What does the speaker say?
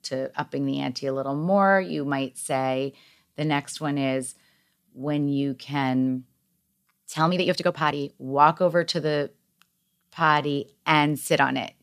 to upping the ante a little more. You might say, the next one is when you can tell me that you have to go potty, walk over to the potty and sit on it,